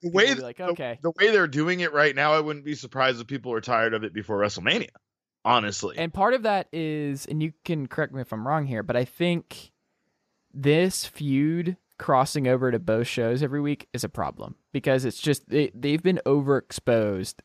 the way like the, oh, okay the way they're doing it right now I wouldn't be surprised if people are tired of it before WrestleMania honestly and part of that is and you can correct me if I'm wrong here but I think this feud, Crossing over to both shows every week is a problem because it's just they, they've been overexposed